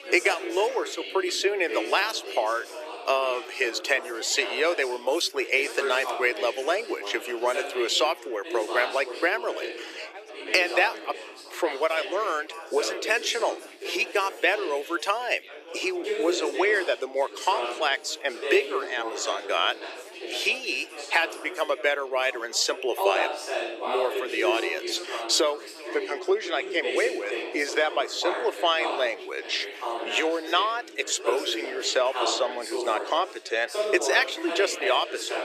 It got lower. So pretty soon in the last part of his tenure as CEO, they were mostly eighth and ninth grade level language. If you run it through a software program like Grammarly, and that, from what i learned was intentional he got better over time he w- was aware that the more complex and bigger amazon got he had to become a better writer and simplify it more for the audience so the conclusion i came away with is that by simplifying language you're not exposing yourself as someone who's not competent it's actually just the